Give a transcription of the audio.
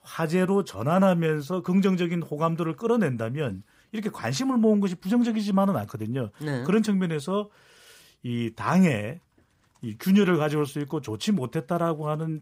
화재로 전환하면서 긍정적인 호감도를 끌어낸다면 이렇게 관심을 모은 것이 부정적이지만은 않거든요 네. 그런 측면에서 이 당의 균열을 가져올 수 있고 좋지 못했다라고 하는